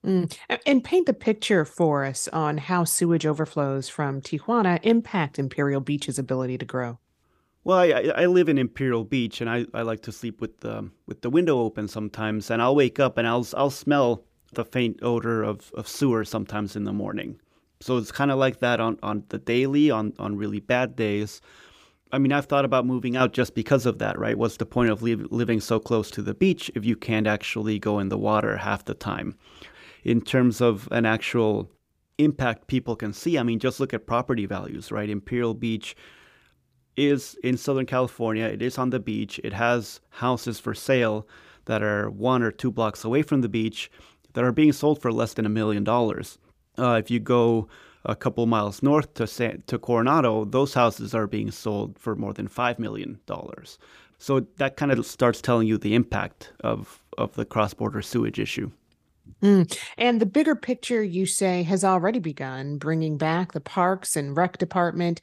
Mm. And, and paint the picture for us on how sewage overflows from Tijuana impact Imperial Beach's ability to grow. Well, I, I live in Imperial Beach, and I, I like to sleep with the with the window open sometimes, and I'll wake up and I'll I'll smell. The faint odor of, of sewer sometimes in the morning. So it's kind of like that on, on the daily, on, on really bad days. I mean, I've thought about moving out just because of that, right? What's the point of leave, living so close to the beach if you can't actually go in the water half the time? In terms of an actual impact people can see, I mean, just look at property values, right? Imperial Beach is in Southern California, it is on the beach, it has houses for sale that are one or two blocks away from the beach. That are being sold for less than a million dollars. Uh, if you go a couple miles north to, San- to Coronado, those houses are being sold for more than $5 million. So that kind of starts telling you the impact of, of the cross border sewage issue. Mm. And the bigger picture, you say, has already begun bringing back the parks and rec department,